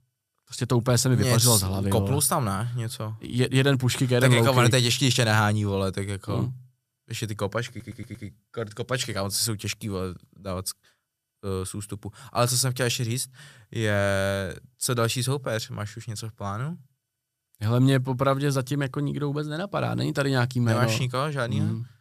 Prostě vlastně to úplně se mi vypařilo Nic, z hlavy. tam, ne? Něco? Je, jeden pušky, jeden Tak jako, ty těžky, ještě nehání, vole, tak jako. Hmm. Ještě ty kopačky, kart kopačky, jsou těžký, vole, dávat uh, z, ústupu. Ale co jsem chtěl ještě říct, je, co další soupeř? Máš už něco v plánu? Hele, mě popravdě zatím jako nikdo vůbec nenapadá, není tady nějaký jméno. máš no? nikoho, žádný? Hmm.